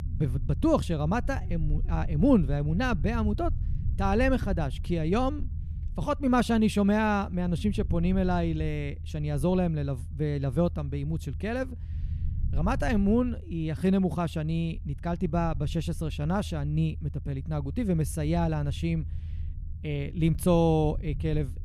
בטוח שרמת האמון והאמונה בעמותות תעלה מחדש. כי היום, לפחות ממה שאני שומע מאנשים שפונים אליי, שאני אעזור להם ואלווה אותם באימוץ של כלב, רמת האמון היא הכי נמוכה שאני נתקלתי בה ב-16 שנה, שאני מטפל התנהגותי ומסייע לאנשים אה, למצוא אה, כלב